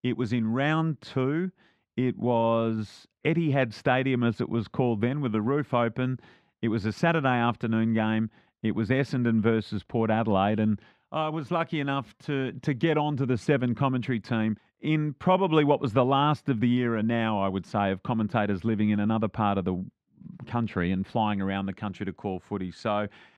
It was in round two. It was Eddie Had Stadium, as it was called then, with the roof open. It was a Saturday afternoon game. It was Essendon versus Port Adelaide and I was lucky enough to to get onto the Seven commentary team in probably what was the last of the era now, I would say, of commentators living in another part of the country and flying around the country to call footy. So I,